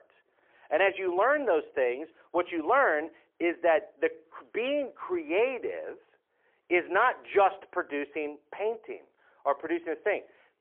and as you learn those things what you learn is that the being creative is not just producing painting or producing this thing